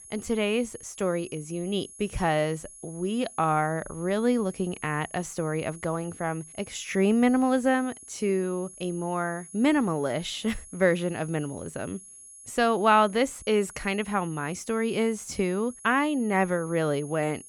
And today's story is unique because we are really looking at a story of going from extreme minimalism to a more minimalish version of minimalism. So, while this is kind of how my story is too, I never really went